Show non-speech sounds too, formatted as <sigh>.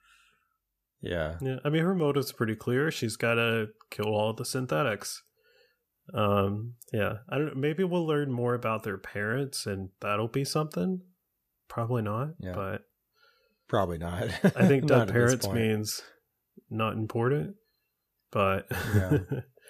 Yeah. Yeah. I mean her motive's pretty clear. She's gotta kill all the synthetics. Um, yeah. I don't know. Maybe we'll learn more about their parents and that'll be something. Probably not. Yeah. But Probably not. I think that <laughs> parents means not important. But yeah. <laughs>